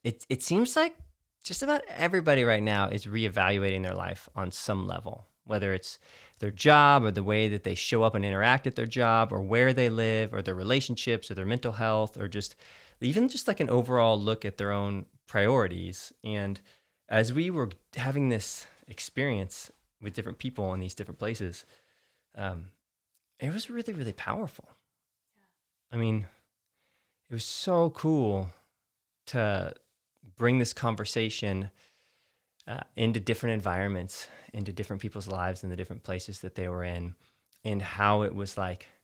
it, it seems like just about everybody right now is reevaluating their life on some level, whether it's their job or the way that they show up and interact at their job or where they live or their relationships or their mental health or just even just like an overall look at their own priorities. And as we were having this experience with different people in these different places, um, it was really, really powerful. Yeah. I mean, it was so cool to bring this conversation uh, into different environments, into different people's lives, and the different places that they were in, and how it was like